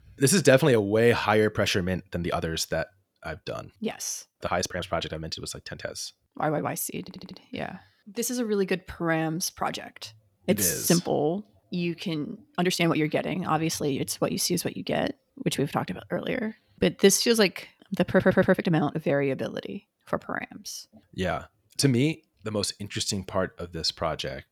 this is definitely a way higher pressure mint than the others that I've done. Yes. The highest params project I've minted was like 10 Tes. YYY y, y seed. Yeah. This is a really good params project. It's it is. simple. You can understand what you're getting. Obviously, it's what you see is what you get, which we've talked about earlier. But this feels like the perfect amount of variability for params. Yeah. To me, the most interesting part of this